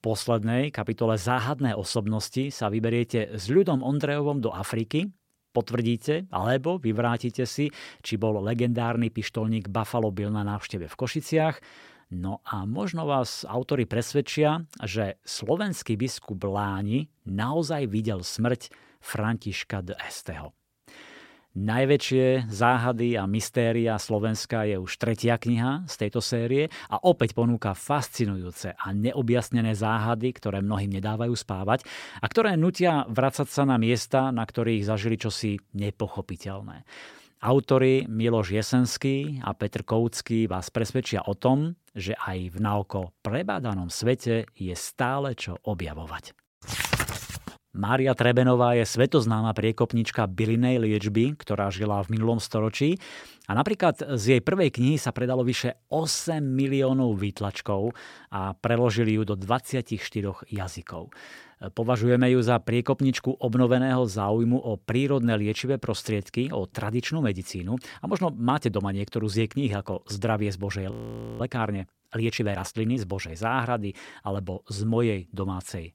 poslednej kapitole Záhadné osobnosti sa vyberiete s ľudom Ondrejovom do Afriky, potvrdíte alebo vyvrátite si, či bol legendárny pištolník Buffalo Bill na návšteve v Košiciach. No a možno vás autory presvedčia, že slovenský biskup Láni naozaj videl smrť Františka d'Esteho. Najväčšie záhady a mystéria Slovenska je už tretia kniha z tejto série a opäť ponúka fascinujúce a neobjasnené záhady, ktoré mnohým nedávajú spávať a ktoré nutia vracať sa na miesta, na ktorých zažili čosi nepochopiteľné. Autory Miloš Jesenský a Petr Koucký vás presvedčia o tom, že aj v naoko prebádanom svete je stále čo objavovať. Mária Trebenová je svetoznáma priekopnička bylinej liečby, ktorá žila v minulom storočí. A napríklad z jej prvej knihy sa predalo vyše 8 miliónov výtlačkov a preložili ju do 24 jazykov. Považujeme ju za priekopničku obnoveného záujmu o prírodné liečivé prostriedky, o tradičnú medicínu. A možno máte doma niektorú z jej kníh ako Zdravie z Božej lekárne, Liečivé rastliny z Božej záhrady alebo z mojej domácej